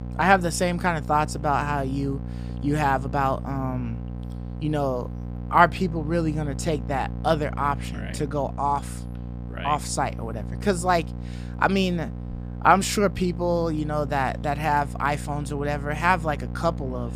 I have the same kind of thoughts about how you you have about um, you know are people really gonna take that other option right. to go off right. off site or whatever? Because like I mean. I'm sure people you know that, that have iPhones or whatever have like a couple of,